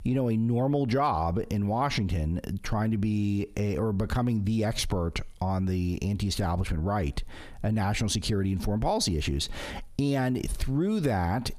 you know, a normal job in Washington trying to be a, or becoming the expert on the anti-establishment right and national security and foreign policy issues. And through that,